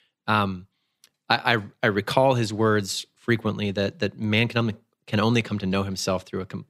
um, I, I i recall his words frequently that that man can only, can only come to know himself through a